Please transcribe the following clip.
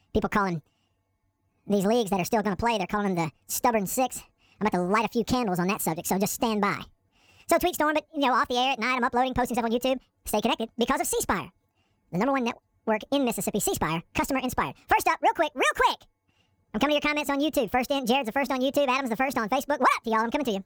people calling these leagues that are still going to play. They're calling them the stubborn six. I'm about to light a few candles on that subject, so just stand by so tweet storm but you know off the air at night i'm uploading posting stuff on youtube stay connected because of ceaspire the number one network in mississippi ceaspire customer inspired first up real quick real quick i'm coming to your comments on youtube first in jared's the first on youtube adam's the first on facebook what up to y'all i'm coming to you